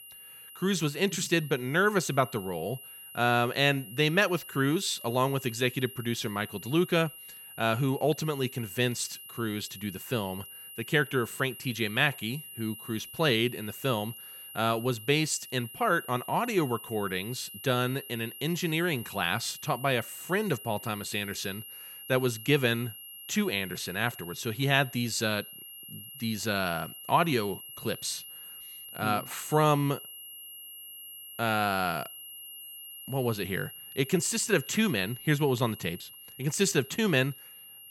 Cruz was interested but nervous about the role. Um, and they met with Cruz, along with executive producer Michael Deluca, uh, who ultimately convinced Cruz to do the film. The character of Frank T. J. Mackey, who Cruz played in the film, uh, was based in part on audio recordings done in an engineering class taught by a friend of Paul Thomas Anderson that was given to Anderson afterwards. So he had these uh, these uh, audio clips uh, mm-hmm. from uh, what was it here? It consisted of two men. Here's what was on the tapes. It consisted of two men